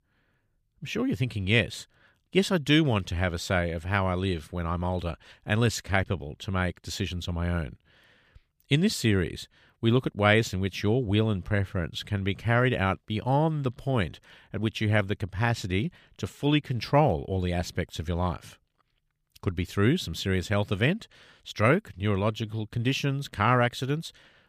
I'm sure you're thinking, yes. Yes, I do want to have a say of how I live when I'm older and less capable to make decisions on my own. In this series, we look at ways in which your will and preference can be carried out beyond the point at which you have the capacity to fully control all the aspects of your life. Could be through some serious health event, stroke, neurological conditions, car accidents,